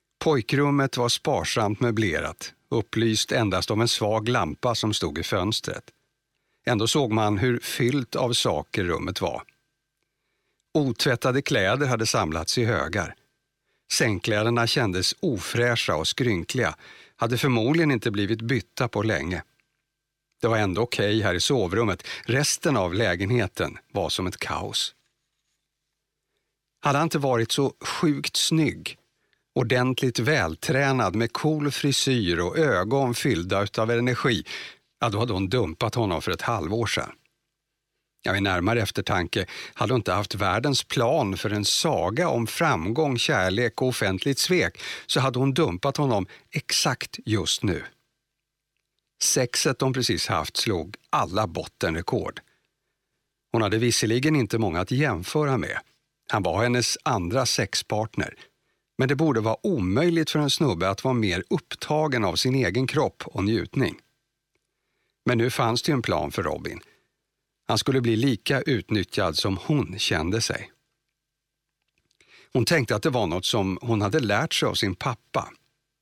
Pojkrummet var sparsamt möblerat, upplyst endast av en svag lampa som stod i fönstret. Ändå såg man hur fyllt av saker rummet var. Otvättade kläder hade samlats i högar. Sängkläderna kändes ofräscha och skrynkliga, hade förmodligen inte blivit bytta på länge. Det var ändå okej okay här i sovrummet, resten av lägenheten var som ett kaos. Hade han inte varit så sjukt snygg, Ordentligt vältränad, med cool frisyr och ögon fyllda av energi. Ja, då hade hon dumpat honom för ett halvår sedan. Jag är närmare eftertanke, Hade hon inte haft världens plan för en saga om framgång, kärlek och offentligt svek, så hade hon dumpat honom exakt just nu. Sexet hon precis haft slog alla bottenrekord. Hon hade visserligen inte många att jämföra med. Han var hennes andra sexpartner. Men det borde vara omöjligt för en snubbe att vara mer upptagen av sin egen kropp och njutning. Men nu fanns det ju en plan för Robin. Han skulle bli lika utnyttjad som hon kände sig. Hon tänkte att det var något som hon hade lärt sig av sin pappa.